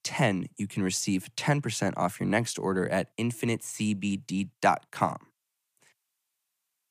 you can receive 10% off your next order at infinitecbd.com.